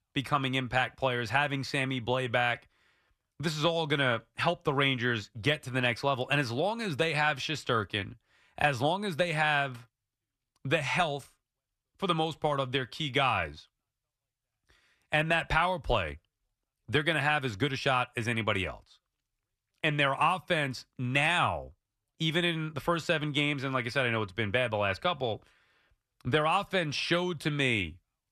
becoming impact players, having Sammy Blay back. This is all going to help the Rangers get to the next level. And as long as they have Shisterkin, as long as they have the health, for the most part, of their key guys, and that power play... They're going to have as good a shot as anybody else. And their offense now, even in the first seven games, and like I said, I know it's been bad the last couple, their offense showed to me